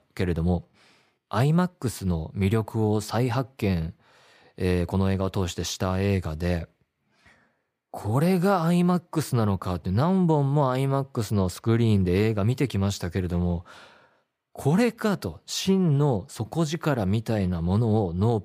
けれども、アイマックスの魅力を再発見、えー、この映画を通してした映画で、これが IMAX なのかって何本も IMAX のスクリーンで映画見てきましたけれども、これかと、真の底力みたいなものをノー